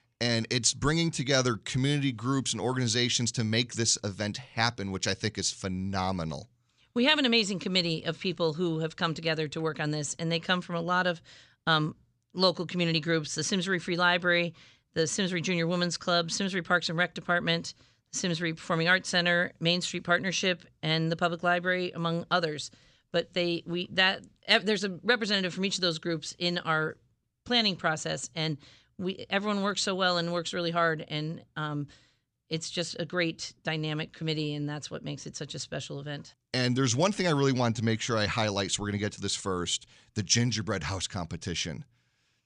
and it's bringing together community groups and organizations to make this event happen, which I think is phenomenal. We have an amazing committee of people who have come together to work on this, and they come from a lot of um, local community groups: the Simsbury Free Library, the Simsbury Junior Women's Club, Simsbury Parks and Rec Department, the Simsbury Performing Arts Center, Main Street Partnership, and the Public Library, among others. But they, we, that there's a representative from each of those groups in our planning process, and we everyone works so well and works really hard, and um, it's just a great dynamic committee, and that's what makes it such a special event and there's one thing i really wanted to make sure i highlight so we're going to get to this first the gingerbread house competition